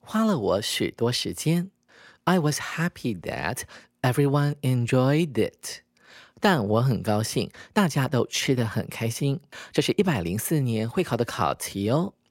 花了我许多时间。I was happy that everyone enjoyed it。但我很高兴，大家都吃得很开心。这是一百零四年会考的考题哦。